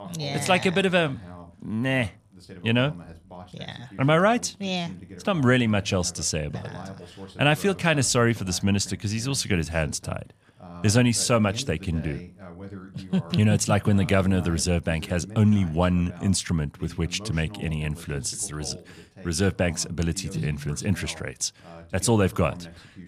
Yeah. It's like a bit of a, nah, you know. Yeah. Am I right? Yeah. There's not really much else to say about no. it, and I feel kind of sorry for this minister because he's also got his hands tied. There's only so much they can do. you know, it's like when the governor of the Reserve Bank has only one instrument with which to make any influence. It's the Res- Reserve Bank's ability to mm-hmm. influence interest rates. That's all they've got.